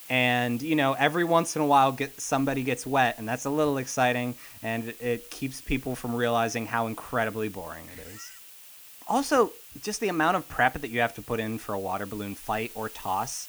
and you know every once in a while get, somebody gets wet and that's a little exciting and it, it keeps people from realizing how incredibly boring it is also just the amount of prep that you have to put in for a water balloon fight or toss